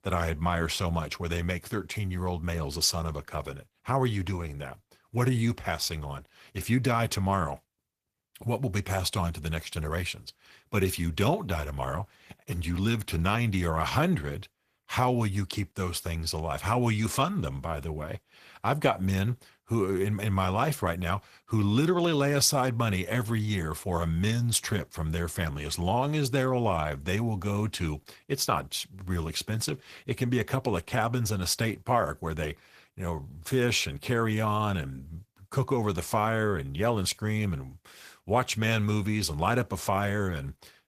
that I admire so much, where they make thirteen year old males a son of a covenant. How are you doing that? what are you passing on if you die tomorrow what will be passed on to the next generations but if you don't die tomorrow and you live to ninety or a hundred how will you keep those things alive how will you fund them by the way i've got men who in, in my life right now, who literally lay aside money every year for a men's trip from their family. As long as they're alive, they will go to it's not real expensive. It can be a couple of cabins in a state park where they, you know, fish and carry on and cook over the fire and yell and scream and watch man movies and light up a fire and